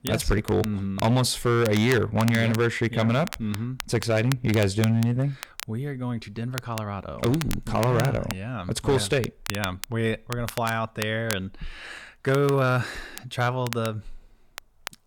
That's pretty cool. Mm-hmm. Almost for a year. One year yeah. anniversary yeah. coming up. Mm-hmm. It's exciting. You guys doing anything? We are going to Denver, Colorado. Oh, Colorado. Yeah, yeah. that's a cool yeah. state. Yeah, we we're gonna fly out there and go uh, travel the